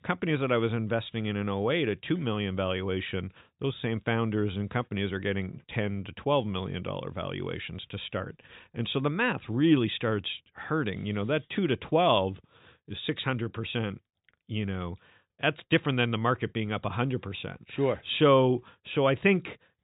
companies that I was investing in in 08 a 2 million valuation, those same founders and companies are getting 10 to 12 million dollar valuations to start. And so the math really starts hurting. you know that 2 to 12 is 600 percent you know that's different than the market being up hundred percent. Sure. so so I think